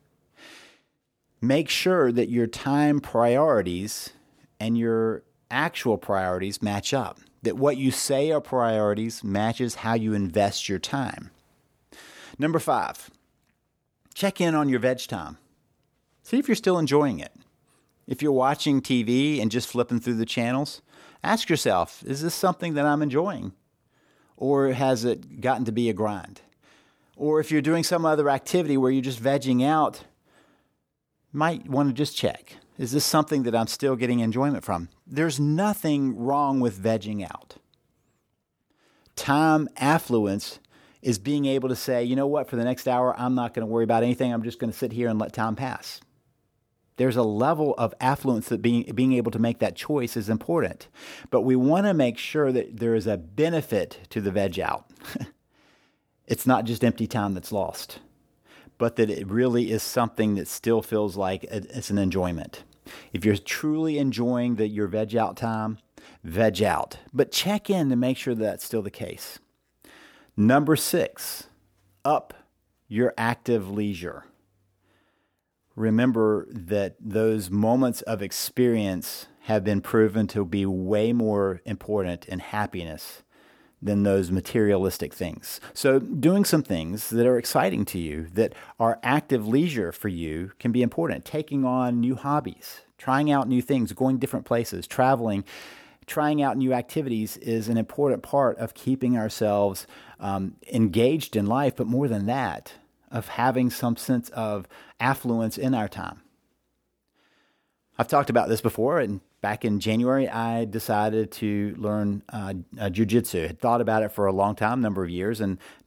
Make sure that your time priorities and your actual priorities match up. That what you say are priorities matches how you invest your time. Number five, check in on your veg time. See if you're still enjoying it. If you're watching TV and just flipping through the channels, ask yourself is this something that I'm enjoying? Or has it gotten to be a grind? Or if you're doing some other activity where you're just vegging out, might want to just check. Is this something that I'm still getting enjoyment from? There's nothing wrong with vegging out. Time affluence is being able to say, you know what, for the next hour, I'm not going to worry about anything. I'm just going to sit here and let time pass. There's a level of affluence that being, being able to make that choice is important. But we want to make sure that there is a benefit to the veg out, it's not just empty time that's lost but that it really is something that still feels like it's an enjoyment. If you're truly enjoying that your veg out time, veg out, but check in to make sure that that's still the case. Number 6, up your active leisure. Remember that those moments of experience have been proven to be way more important in happiness. Than those materialistic things. So, doing some things that are exciting to you, that are active leisure for you, can be important. Taking on new hobbies, trying out new things, going different places, traveling, trying out new activities is an important part of keeping ourselves um, engaged in life, but more than that, of having some sense of affluence in our time i've talked about this before and back in january i decided to learn uh, jiu-jitsu had thought about it for a long time number of years and